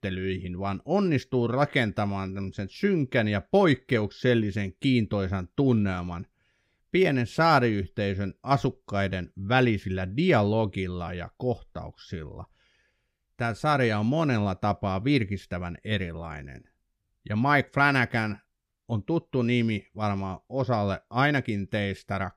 vaan onnistuu rakentamaan synkän ja poikkeuksellisen kiintoisan tunnelman pienen saariyhteisön asukkaiden välisillä dialogilla ja kohtauksilla. Tämä sarja on monella tapaa virkistävän erilainen. Ja Mike Flanagan on tuttu nimi varmaan osalle ainakin teistä,